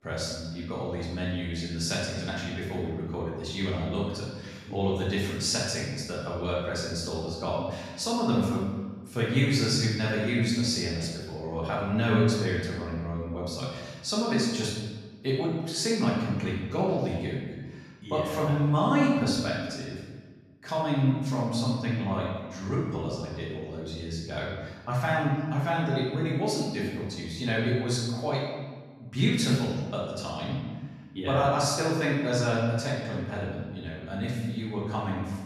and you've got all these menus in the settings, and actually before we recorded this, you and I looked at all of the different settings that a WordPress install has gotten. Some of them for for users who've never used a CMS before or have no experience of running their own website. Some of it's just it would seem like complete gobbledygook, but yeah. from my perspective, coming from something like Drupal, as I did all those years ago, I found I found that it really wasn't difficult to use. You know, it was quite beautiful at the time, yeah. but I, I still think there's a, a technical impediment. You know, and if you were coming f-